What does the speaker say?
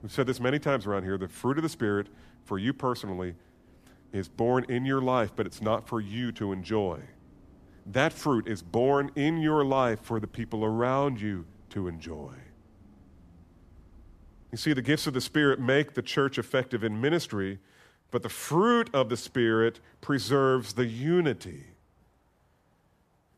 said this many times around here the fruit of the Spirit, for you personally, is born in your life, but it's not for you to enjoy. That fruit is born in your life for the people around you to enjoy. You see, the gifts of the Spirit make the church effective in ministry. But the fruit of the Spirit preserves the unity.